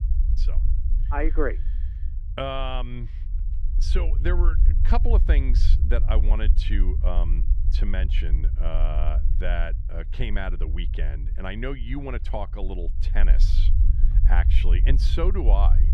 So. I agree. Um so there were a couple of things that I wanted to um to mention uh, that uh, came out of the weekend. And I know you want to talk a little tennis, actually, and so do I.